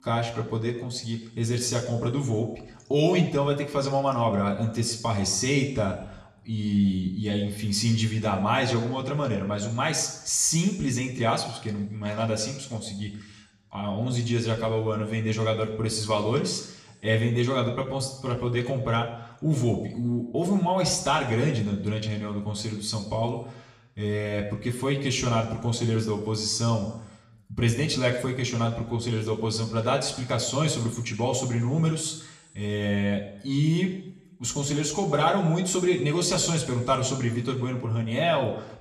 caixa para poder conseguir exercer a compra do volpe ou então vai ter que fazer uma manobra antecipar a receita e, e aí, enfim se endividar mais de alguma outra maneira mas o mais simples entre aspas porque não é nada simples conseguir a 11 dias já acaba o ano vender jogador por esses valores é vender jogador para poder comprar o Volpe. O, houve um mal-estar grande né, durante a reunião do Conselho do São Paulo, é, porque foi questionado por conselheiros da oposição. O presidente Leco foi questionado por conselheiros da oposição para dar explicações sobre o futebol, sobre números, é, e. Os conselheiros cobraram muito sobre negociações. Perguntaram sobre Vitor Bueno por Raniel,